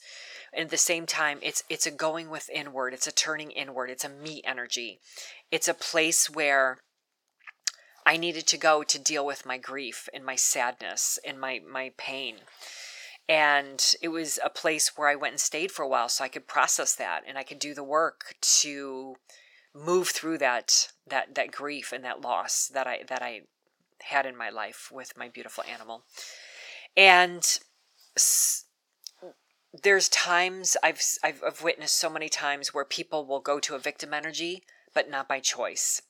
and at the same time it's it's a going with inward it's a turning inward it's a me energy it's a place where i needed to go to deal with my grief and my sadness and my my pain and it was a place where i went and stayed for a while so i could process that and i could do the work to move through that, that, that grief and that loss that I, that I had in my life with my beautiful animal. And s- there's times I've, I've, I've witnessed so many times where people will go to a victim energy, but not by choice.